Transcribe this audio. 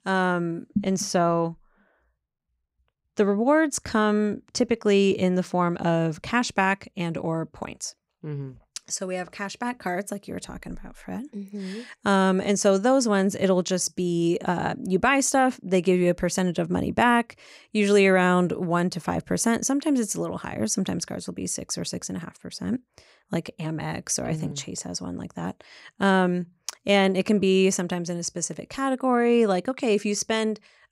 Um, and so the rewards come typically in the form of cashback and or points. hmm so we have cash back cards like you were talking about fred mm-hmm. um, and so those ones it'll just be uh, you buy stuff they give you a percentage of money back usually around one to five percent sometimes it's a little higher sometimes cards will be six or six and a half percent like amex or mm-hmm. i think chase has one like that um, and it can be sometimes in a specific category like okay if you spend